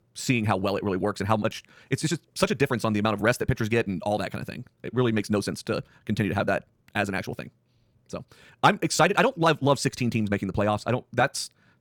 seeing how well it really works and how much it's, it's just such a difference on the amount of rest that pitchers get and all that kind of thing. It really makes no sense to continue to have that as an actual thing. So I'm excited. I don't love love 16 teams making the playoffs. I don't. That's